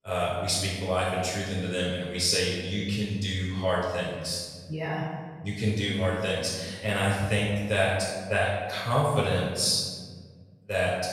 uh, we speak life and truth into them and we say you can do hard things yeah you can do hard things and I think that that confidence that uh, that